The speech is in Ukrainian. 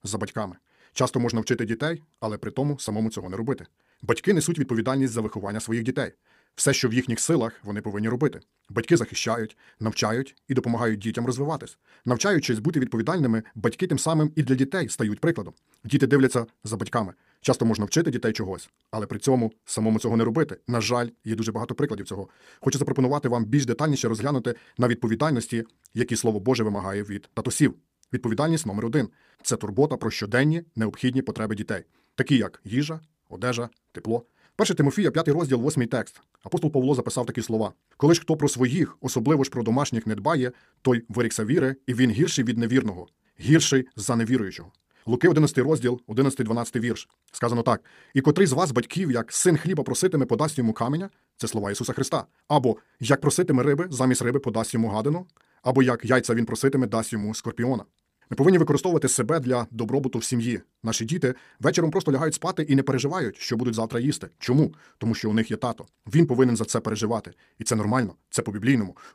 за батьками. Часто можна вчити дітей, але при тому самому цього не робити. Батьки несуть відповідальність за виховання своїх дітей, все, що в їхніх силах, вони повинні робити. Батьки захищають, навчають і допомагають дітям розвиватись. Навчаючись бути відповідальними, батьки тим самим і для дітей стають прикладом. Діти дивляться за батьками, часто можна вчити дітей чогось, але при цьому. Самому цього не робити. На жаль, є дуже багато прикладів цього. Хочу запропонувати вам більш детальніше розглянути на відповідальності, які Слово Боже вимагає від татусів. Відповідальність номер один це турбота про щоденні необхідні потреби дітей, такі, як їжа, одежа, тепло. 1 Тимофія, 5 розділ, 8 текст. Апостол Павло записав такі слова. Коли ж хто про своїх, особливо ж про домашніх, не дбає, той вирікся віри, і він гірший від невірного, гірший за невіруючого. Луки, 11, розділ, 11 12 вірш. Сказано так: і котрий з вас, батьків, як син хліба проситиме, подасть йому каменя, це слова Ісуса Христа, або як проситиме риби замість риби подасть йому гадину. Або як яйця він проситиме, дасть йому скорпіона. Ми повинні використовувати себе для добробуту в сім'ї. Наші діти вечором просто лягають спати і не переживають, що будуть завтра їсти. Чому? Тому що у них є тато. Він повинен за це переживати. І це нормально, це по-біблійному.